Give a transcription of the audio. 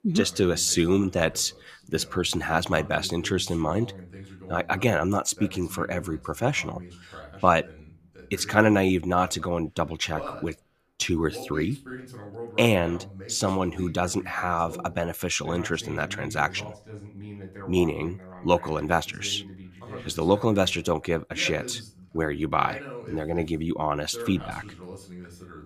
just to assume that this person has my best interest in mind now, again i'm not speaking for every professional but it's kind of naive not to go and double check with two or three and someone who doesn't have a beneficial interest in that transaction, meaning local investors, because the local investors don't give a shit where you buy and they're going to give you honest feedback.